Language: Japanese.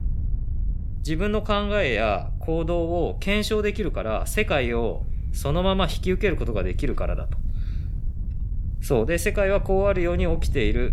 。自分の考えや行動を検証できるから世界をそのまま引き受けることができるからだと。そう。で、世界はこうあるように起きている